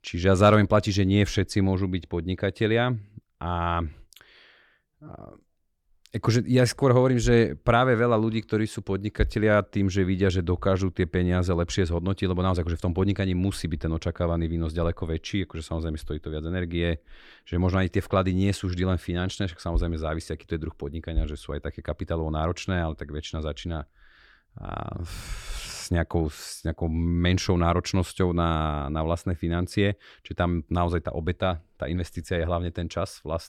Čiže zároveň platí, že nie všetci môžu byť podnikatelia. A... a Akože ja skôr hovorím, že práve veľa ľudí, ktorí sú podnikatelia tým, že vidia, že dokážu tie peniaze lepšie zhodnotiť, lebo naozaj akože v tom podnikaní musí byť ten očakávaný výnos ďaleko väčší, akože samozrejme stojí to viac energie, že možno aj tie vklady nie sú vždy len finančné, však samozrejme závisí, aký to je druh podnikania, že sú aj také kapitálovo náročné, ale tak väčšina začína a s, nejakou, s nejakou menšou náročnosťou na, na vlastné financie. Čiže tam naozaj tá obeta, tá investícia je hlavne ten čas